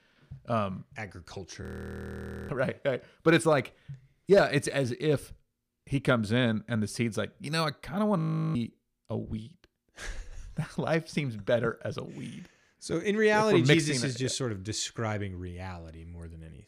um, agriculture. right, right. But it's like yeah, it's as if he comes in and the seed's like, you know, I kinda wanna a weed. Life seems better as a weed. So in reality, Jesus is a, just uh, sort of describing reality more than